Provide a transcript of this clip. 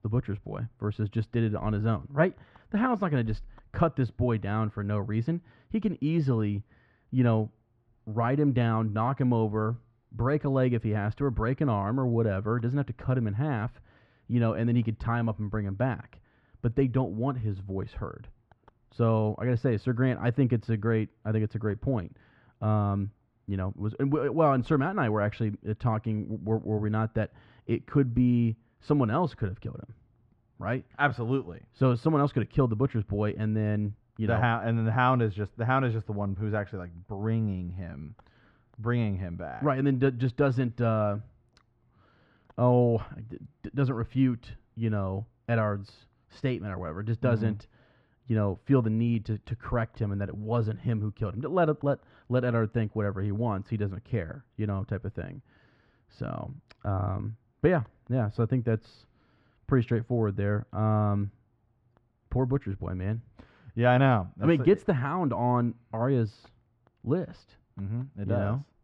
the butcher's boy versus just did it on his own. Right, the hound's not going to just cut this boy down for no reason. He can easily, you know, ride him down, knock him over, break a leg if he has to, or break an arm or whatever. It doesn't have to cut him in half, you know, and then he could tie him up and bring him back but they don't want his voice heard. So I gotta say, sir, Grant, I think it's a great, I think it's a great point. Um, you know, it was and we, well, and sir, Matt and I were actually talking. Were, were we not that it could be someone else could have killed him. Right. Absolutely. So someone else could have killed the butcher's boy. And then, you the know, hound, and then the hound is just, the hound is just the one who's actually like bringing him, bringing him back. Right. And then d- just doesn't, uh, Oh, it d- doesn't refute, you know, Edard's statement or whatever it just doesn't mm-hmm. you know feel the need to, to correct him and that it wasn't him who killed him to let it let let editor think whatever he wants he doesn't care you know type of thing so um but yeah yeah so i think that's pretty straightforward there um poor butcher's boy man yeah i know that's i mean it gets like, the hound on Arya's list mm-hmm. it does